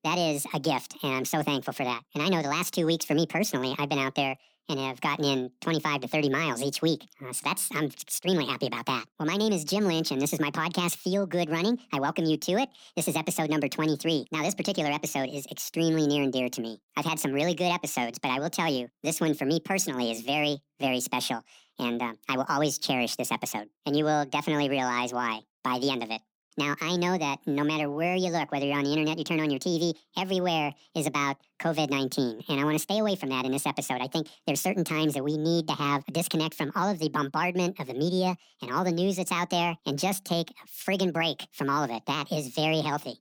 That is a gift. And I'm so thankful for that. And I know the last two weeks for me personally, I've been out there and have gotten in 25 to 30 miles each week. Uh, so that's, I'm extremely happy about that. Well, my name is Jim Lynch, and this is my podcast, Feel Good Running. I welcome you to it. This is episode number 23. Now, this particular episode is extremely near and dear to me. I've had some really good episodes, but I will tell you, this one for me personally is very, very special. And uh, I will always cherish this episode. And you will definitely realize why by the end of it. Now I know that no matter where you look whether you're on the internet you turn on your TV everywhere is about COVID-19 and I want to stay away from that in this episode I think there's certain times that we need to have a disconnect from all of the bombardment of the media and all the news that's out there and just take a friggin' break from all of it that is very healthy